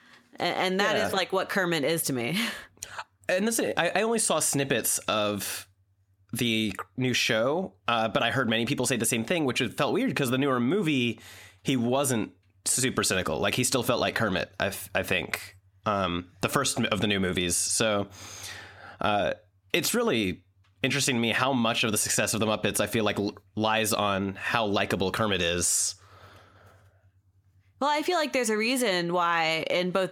and that yeah. is like what Kermit is to me. And this, is, I only saw snippets of the new show, uh, but I heard many people say the same thing, which it felt weird because the newer movie he wasn't super cynical. Like he still felt like Kermit. I f- I think um, the first of the new movies, so. Uh. It's really interesting to me how much of the success of the Muppets I feel like l- lies on how likable Kermit is. Well, I feel like there's a reason why, in